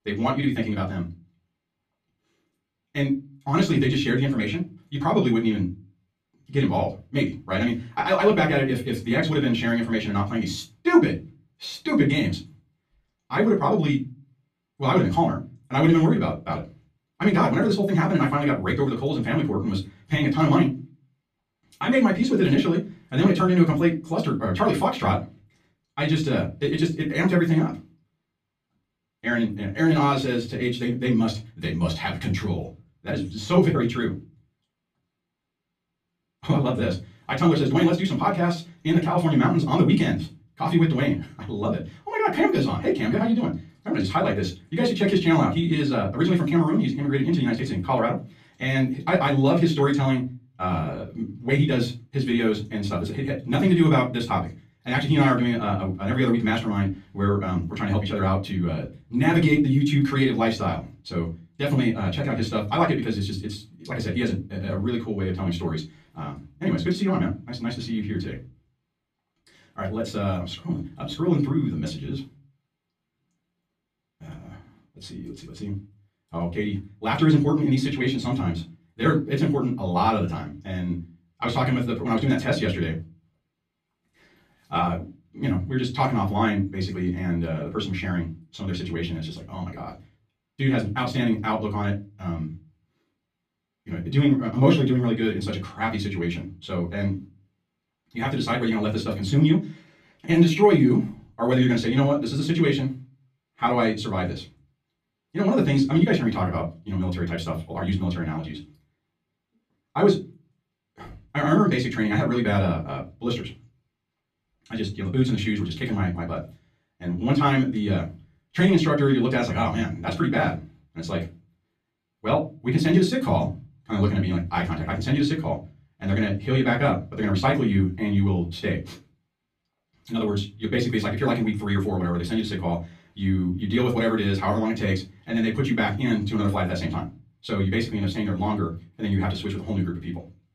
They want you to be thinking about them. And honestly, if they just shared the information, you probably wouldn't even get involved. Maybe, right? I mean, I, I look back at it. If if the ex would have been sharing information and not playing these stupid, stupid games, I would have probably. Well, I would have been calmer and i wouldn't have been worried about, about it i mean god whenever this whole thing happened and i finally got raked over the coals in family court and was paying a ton of money i made my peace with it initially and then when it turned into a complete cluster uh, charlie foxtrot i just uh, it, it just it amped everything up aaron and uh, aaron and oz says to h they, they must they must have control that is so very true. Oh, I love this! I Tumblr says, "Dwayne, let's do some podcasts in the California mountains on the weekends." Coffee with Dwayne. I love it. Oh my God, Camga's on. Hey, Camga, how you doing? I'm going to just highlight this. You guys should check his channel out. He is uh, originally from Cameroon. He's immigrated into the United States in Colorado, and I, I love his storytelling uh way he does his videos and stuff it's it nothing to do about this topic and actually he and I are doing a, a, an every other week mastermind where um, we're trying to help each other out to uh, navigate the youtube creative lifestyle so definitely uh check out his stuff. I like it because it's just it's like i said he has an, a a really cool way of telling stories um, anyways good to see you on man nice nice to see you here today all right let's uh i'm scrolling i'm scrolling through the messages uh, let's see let's see let's see oh katie laughter is important in these situations sometimes there it's important a lot of the time and i was talking with the when i was doing that test yesterday uh, you know we were just talking offline basically and uh, the person was sharing some of their situation and it's just like oh my god dude has an outstanding outlook on it um, you know doing uh, emotionally doing really good in such a crappy situation so and you have to decide whether you're going to let this stuff consume you and destroy you or whether you're going to say you know what this is a situation how do I survive this? You know, one of the things, I mean, you guys hear me talk about, you know, military type stuff, or use military analogies. I was, I remember in basic training, I had really bad uh, uh, blisters. I just, you know, the boots and the shoes were just kicking my, my butt. And one time, the uh, training instructor, you looked at it, it's like, oh man, that's pretty bad. And it's like, well, we can send you to sick call, kind of looking at me you know, like eye contact. I can send you to sick call, and they're gonna heal you back up, but they're gonna recycle you, and you will stay. In other words, you basically it's like if you're like in week three or four or whatever, they send you to sick call, you you deal with whatever it is, however long it takes, and then they put you back in to another flight at that same time. So you basically end up staying there longer. And then you have to switch with a whole new group of people.